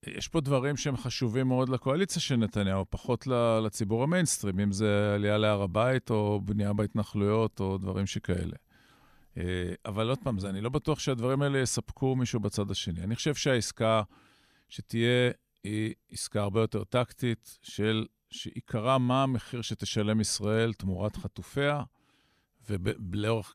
יש פה דברים שהם חשובים מאוד לקואליציה של נתניהו, פחות לציבור המיינסטרים, אם זה עלייה להר הבית או בנייה בהתנחלויות או דברים שכאלה. אבל עוד פעם, זה, אני לא בטוח שהדברים האלה יספקו מישהו בצד השני. אני חושב שהעסקה שתהיה היא עסקה הרבה יותר טקטית, שעיקרה מה המחיר שתשלם ישראל תמורת חטופיה. ולאורך